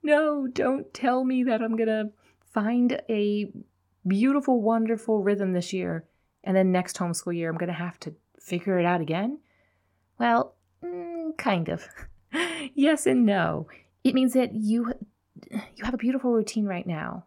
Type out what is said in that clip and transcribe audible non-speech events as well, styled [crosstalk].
No, don't tell me that I'm gonna find a beautiful, wonderful rhythm this year, and then next homeschool year I'm gonna have to figure it out again? Well, mm, kind of. [laughs] yes and no. It means that you you have a beautiful routine right now.